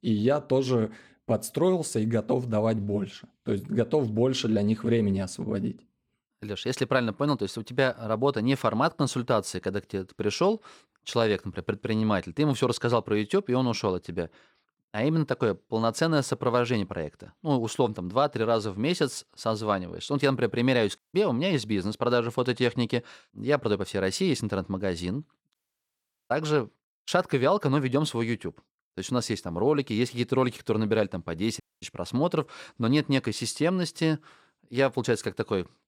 и я тоже подстроился и готов давать больше. То есть готов больше для них времени освободить. Леш, если я правильно понял, то есть у тебя работа не формат консультации, когда к тебе пришел человек, например, предприниматель, ты ему все рассказал про YouTube и он ушел от тебя а именно такое полноценное сопровождение проекта. Ну, условно, там, два 3 раза в месяц созваниваешь. Вот я, например, примеряюсь к себе, у меня есть бизнес продажи фототехники, я продаю по всей России, есть интернет-магазин, также шатко вялка но ведем свой YouTube. То есть у нас есть там ролики, есть какие-то ролики, которые набирали там по 10 тысяч просмотров, но нет некой системности. Я, получается, как такой,